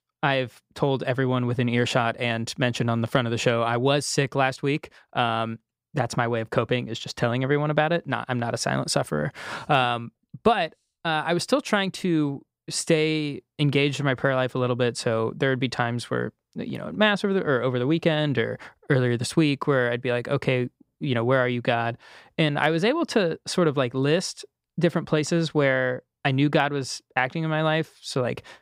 I've told everyone within earshot and mentioned on the front of the show, I was sick last week. Um, that's my way of coping: is just telling everyone about it. Not, I'm not a silent sufferer. Um, but uh, I was still trying to stay engaged in my prayer life a little bit. So there would be times where you know at mass over the, or over the weekend or earlier this week where I'd be like okay you know where are you god and i was able to sort of like list different places where i knew god was acting in my life so like